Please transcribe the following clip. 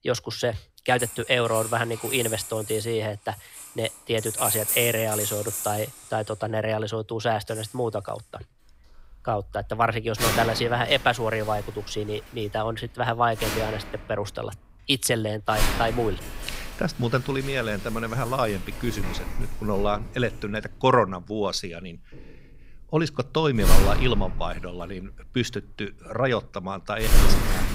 joskus se käytetty euro on vähän niin kuin investointiin siihen, että ne tietyt asiat ei realisoidu tai, tai tota, ne realisoituu säästöön muuta kautta. kautta. Että varsinkin jos ne on tällaisia vähän epäsuoria vaikutuksia, niin niitä on sitten vähän vaikeampi aina perustella itselleen tai, tai muille. Tästä muuten tuli mieleen tämmöinen vähän laajempi kysymys, että nyt kun ollaan eletty näitä koronavuosia, niin olisiko toimivalla ilmanvaihdolla niin pystytty rajoittamaan tai ehkäisemään